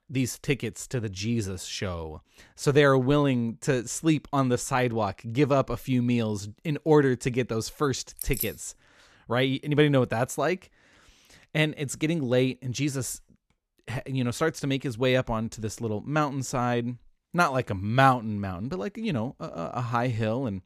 these tickets to the jesus show so they are willing to sleep on the sidewalk give up a few meals in order to get those first tickets right anybody know what that's like and it's getting late and jesus you know starts to make his way up onto this little mountainside not like a mountain, mountain, but like you know, a, a high hill. And